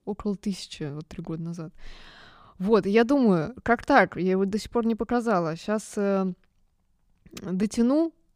около тысячи, вот три года назад. Вот, я думаю, как так? Я его до сих пор не показала. Сейчас э, дотяну,